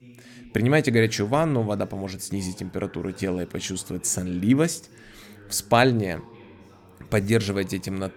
Принимайте горячую ванну, вода поможет снизить температуру тела и почувствовать сонливость. В спальне поддерживайте